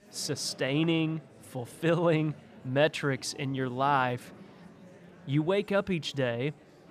sustaining, fulfilling metrics in your life, you wake up each day,